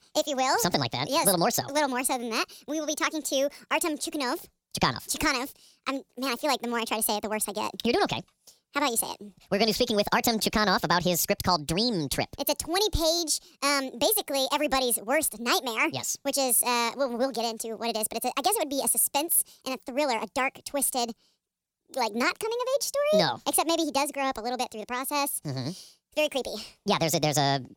if you will. Something like that. Yes. A little more so. A little more so than that. We will be talking to Artem Chukanov. Chukanov. Chukanov. I'm. Man, I feel like the more I try to say it, the worse I get. You're doing okay. How about you say it? We're going to be speaking with Artem Chukanov about his script called Dream Trip. It's a 20 page, um, basically everybody's worst nightmare. Yes. Which is, uh, we'll, we'll get into what it is, but it's a. I guess it would be a suspense and a thriller, a dark, twisted, like not coming of age story. No. Except maybe he does grow up a little bit through the process. Mm hmm very creepy. Yeah, there's a there's a